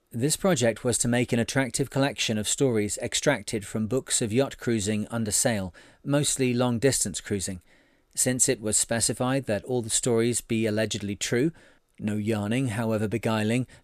This project was to make an attractive collection of stories extracted from books of yacht cruising under sail, mostly long distance cruising. Since it was specified that all the stories be allegedly true, no yarning, however beguiling,